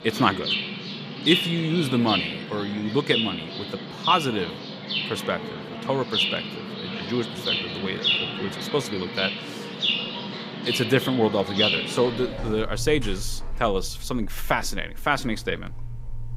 It's not good. If you use the money or you look at money with the positive, perspective a torah perspective a, a jewish perspective the way uh, that it's supposed to be looked at it's a different world altogether so the, the, our sages tell us something fascinating fascinating statement